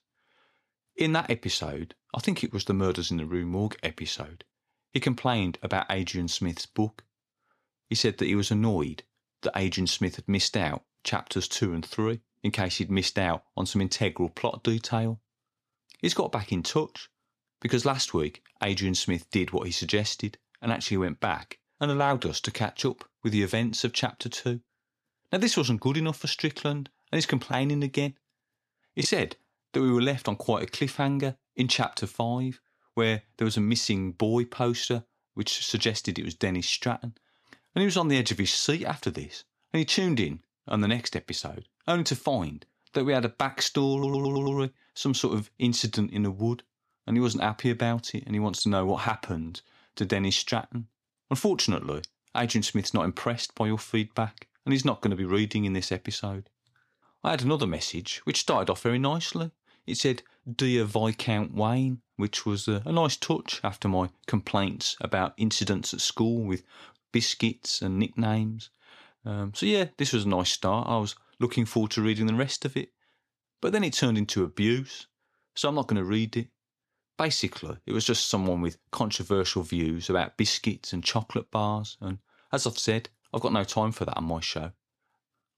In that episode, I think it was the Murders in the Rue Morgue episode, he complained about Adrian Smith's book. He said that he was annoyed that Adrian Smith had missed out chapters two and three. In case he'd missed out on some integral plot detail, he's got back in touch because last week Adrian Smith did what he suggested and actually went back and allowed us to catch up with the events of Chapter 2. Now, this wasn't good enough for Strickland and he's complaining again. He said that we were left on quite a cliffhanger in Chapter 5, where there was a missing boy poster which suggested it was Dennis Stratton. And he was on the edge of his seat after this and he tuned in on the next episode. Only to find that we had a backstory, some sort of incident in the wood, and he wasn't happy about it, and he wants to know what happened to Dennis Stratton. Unfortunately, Agent Smith's not impressed by your feedback, and he's not going to be reading in this episode. I had another message which started off very nicely. It said Dear Viscount Wayne, which was a nice touch after my complaints about incidents at school with biscuits and nicknames. Um, so yeah, this was a nice start. I was Looking forward to reading the rest of it. But then it turned into abuse, so I'm not going to read it. Basically, it was just someone with controversial views about biscuits and chocolate bars, and as I've said, I've got no time for that on my show.